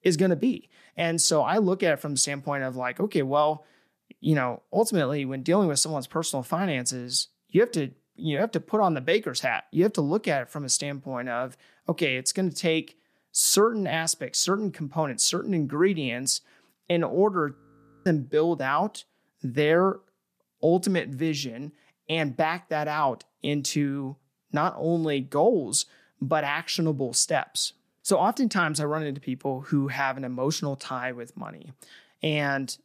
is going to be. And so I look at it from the standpoint of like okay, well, you know, ultimately when dealing with someone's personal finances, you have to you have to put on the baker's hat. You have to look at it from a standpoint of okay, it's going to take certain aspects, certain components, certain ingredients in order them build out their ultimate vision and back that out into not only goals but actionable steps so oftentimes i run into people who have an emotional tie with money and